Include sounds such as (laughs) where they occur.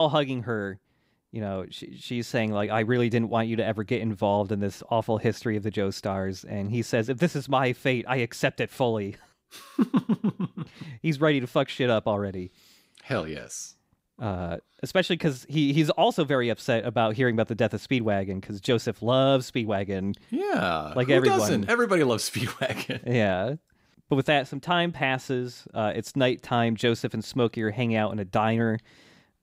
hugging her you know she, she's saying like i really didn't want you to ever get involved in this awful history of the joe stars and he says if this is my fate i accept it fully (laughs) he's ready to fuck shit up already hell yes uh, especially because he he's also very upset about hearing about the death of Speedwagon because Joseph loves Speedwagon. Yeah, like Who everyone, doesn't? everybody loves Speedwagon. (laughs) yeah, but with that, some time passes. Uh, it's nighttime. Joseph and Smokey are hanging out in a diner. Uh,